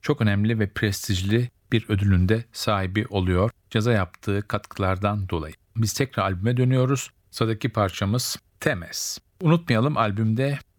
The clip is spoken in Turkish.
çok önemli ve prestijli bir ödülünde sahibi oluyor Ceza yaptığı katkılardan dolayı. Biz tekrar albüme dönüyoruz. Sıradaki parçamız Temes. Unutmayalım albümde